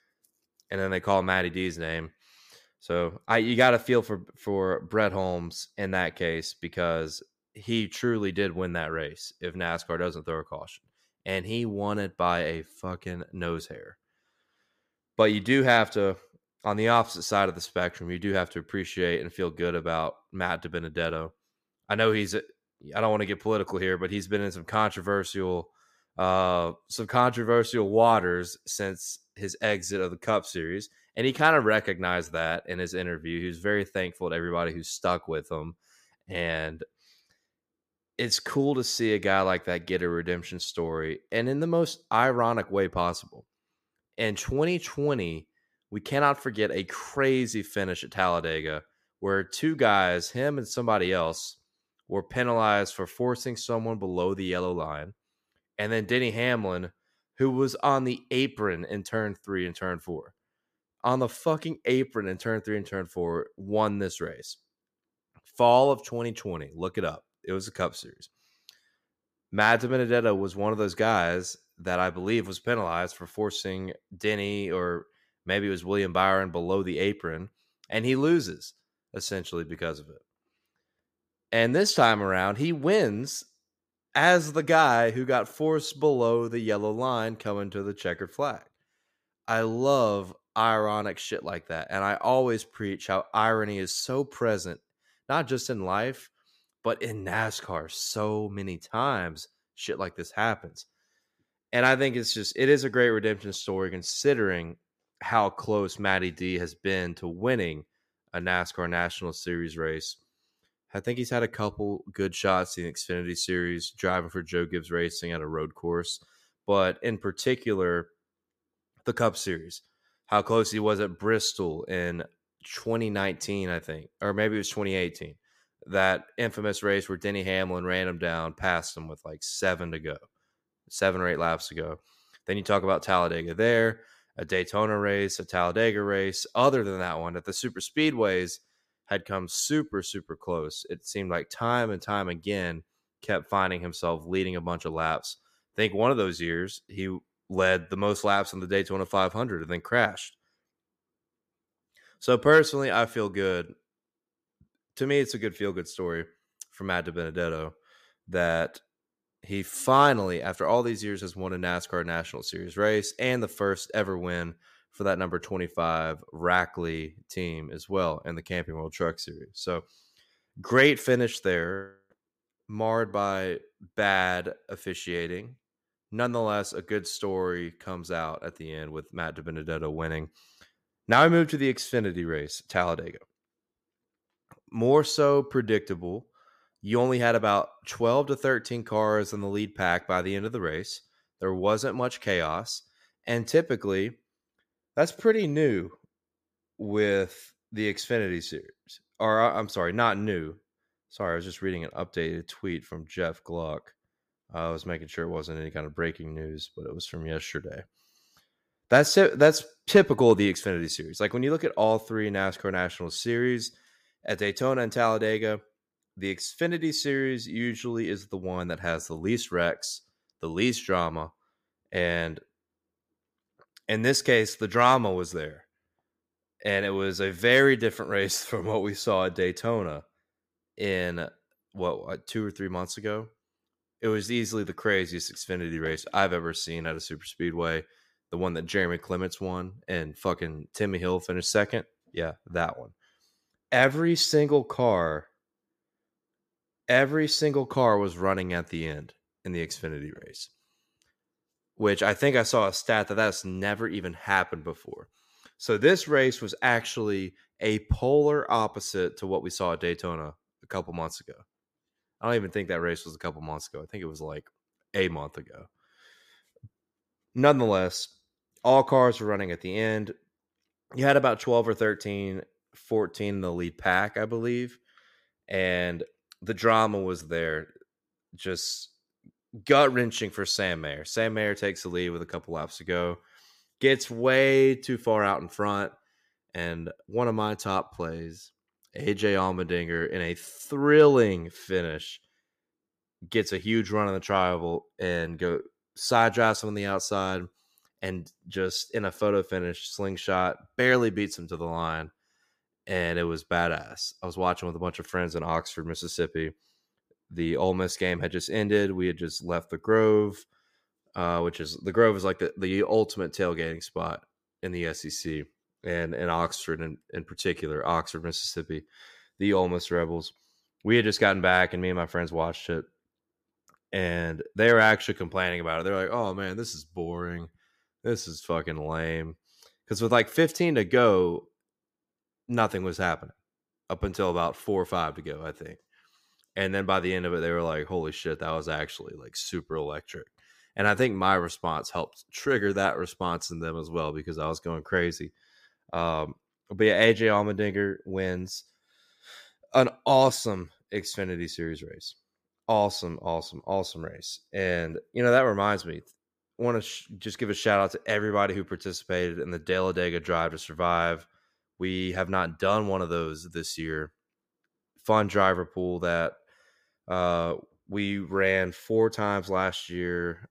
and then they call Matty D's name. So I, you got to feel for for Brett Holmes in that case because he truly did win that race. If NASCAR doesn't throw a caution, and he won it by a fucking nose hair, but you do have to on the opposite side of the spectrum, you do have to appreciate and feel good about Matt De Benedetto. I know he's. I don't want to get political here, but he's been in some controversial. Uh, some controversial waters since his exit of the Cup Series, and he kind of recognized that in his interview. He was very thankful to everybody who stuck with him, and it's cool to see a guy like that get a redemption story, and in the most ironic way possible. In 2020, we cannot forget a crazy finish at Talladega, where two guys, him and somebody else, were penalized for forcing someone below the yellow line. And then Denny Hamlin, who was on the apron in turn three and turn four, on the fucking apron in turn three and turn four, won this race. Fall of 2020, look it up. It was a Cup Series. Matt Benedetto was one of those guys that I believe was penalized for forcing Denny, or maybe it was William Byron, below the apron. And he loses essentially because of it. And this time around, he wins. As the guy who got forced below the yellow line coming to the checkered flag. I love ironic shit like that. And I always preach how irony is so present, not just in life, but in NASCAR so many times, shit like this happens. And I think it's just, it is a great redemption story considering how close Matty D has been to winning a NASCAR National Series race. I think he's had a couple good shots in the Xfinity series driving for Joe Gibbs Racing at a road course, but in particular, the Cup Series. How close he was at Bristol in 2019, I think, or maybe it was 2018. That infamous race where Denny Hamlin ran him down, passed him with like seven to go, seven or eight laps to go. Then you talk about Talladega there, a Daytona race, a Talladega race. Other than that one, at the Super Speedways, had come super super close it seemed like time and time again kept finding himself leading a bunch of laps i think one of those years he led the most laps on the day to 500 and then crashed so personally i feel good to me it's a good feel-good story for matt benedetto that he finally after all these years has won a nascar national series race and the first ever win for that number 25 Rackley team as well in the Camping World Truck Series. So great finish there, marred by bad officiating. Nonetheless, a good story comes out at the end with Matt Benedetto winning. Now I move to the Xfinity race, Talladega. More so predictable. You only had about 12 to 13 cars in the lead pack by the end of the race. There wasn't much chaos. And typically, that's pretty new with the Xfinity series. Or, I'm sorry, not new. Sorry, I was just reading an updated tweet from Jeff Gluck. Uh, I was making sure it wasn't any kind of breaking news, but it was from yesterday. That's, that's typical of the Xfinity series. Like when you look at all three NASCAR national series at Daytona and Talladega, the Xfinity series usually is the one that has the least wrecks, the least drama, and. In this case, the drama was there. And it was a very different race from what we saw at Daytona in, what, two or three months ago? It was easily the craziest Xfinity race I've ever seen at a Super Speedway. The one that Jeremy Clements won and fucking Timmy Hill finished second. Yeah, that one. Every single car, every single car was running at the end in the Xfinity race. Which I think I saw a stat that that's never even happened before. So this race was actually a polar opposite to what we saw at Daytona a couple months ago. I don't even think that race was a couple months ago. I think it was like a month ago. Nonetheless, all cars were running at the end. You had about 12 or 13, 14 in the lead pack, I believe. And the drama was there just. Gut wrenching for Sam Mayer. Sam Mayer takes the lead with a couple laps to go, gets way too far out in front, and one of my top plays, AJ Almadinger, in a thrilling finish, gets a huge run on the tribal and go side drafts him on the outside, and just in a photo finish slingshot, barely beats him to the line, and it was badass. I was watching with a bunch of friends in Oxford, Mississippi. The Olmos game had just ended. We had just left the Grove, uh, which is the Grove is like the, the ultimate tailgating spot in the SEC and, and Oxford in Oxford, in particular, Oxford, Mississippi, the Olmos Miss Rebels. We had just gotten back, and me and my friends watched it. And they were actually complaining about it. They're like, oh man, this is boring. This is fucking lame. Because with like 15 to go, nothing was happening up until about four or five to go, I think. And then by the end of it, they were like, holy shit, that was actually, like, super electric. And I think my response helped trigger that response in them as well because I was going crazy. Um, but yeah, AJ Allmendinger wins an awesome Xfinity Series race. Awesome, awesome, awesome race. And, you know, that reminds me. I want to sh- just give a shout out to everybody who participated in the De La Dega Drive to Survive. We have not done one of those this year. Fun driver pool that... Uh we ran four times last year